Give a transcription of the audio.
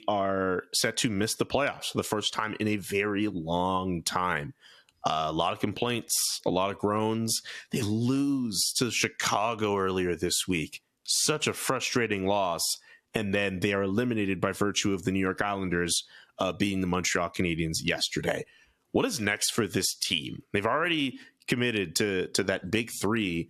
are set to miss the playoffs for the first time in a very long time. Uh, a lot of complaints, a lot of groans. They lose to Chicago earlier this week. Such a frustrating loss. And then they are eliminated by virtue of the New York Islanders uh, being the Montreal Canadiens yesterday. What is next for this team? They've already committed to to that big three